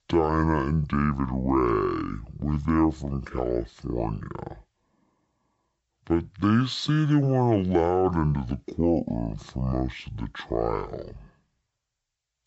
dinah and david ray were there from california but they say they weren't allowed into the courtroom for most of the trial